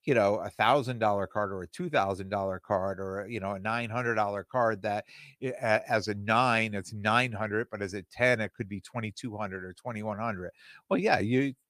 you know a thousand dollar card or a two thousand dollar card or you know a nine hundred dollar card that as a nine it's nine hundred but as a ten it could be twenty two hundred or twenty one hundred well yeah you